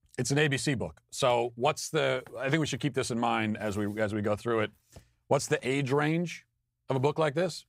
it's an abc book so what's the i think we should keep this in mind as we as we go through it what's the age range of a book like this